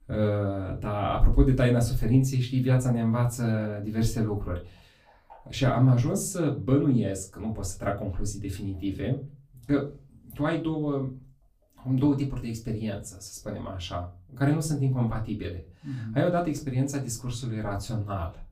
dar, apropo de taina suferinței, și viața ne învață diverse lucruri. Și am ajuns să bănuiesc, nu pot să trag concluzii definitive, că tu ai două, două tipuri de experiență, să spunem așa, care nu sunt incompatibile. Mm-hmm. Ai odată experiența discursului rațional da.